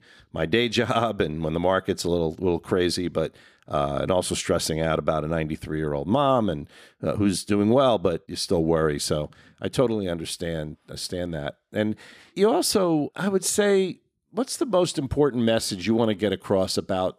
my day job, and when the market's a little little crazy, but uh, and also stressing out about a ninety-three year old mom and uh, who's doing well, but you still worry. So I totally understand stand that, and you also, I would say, what's the most important message you want to get across about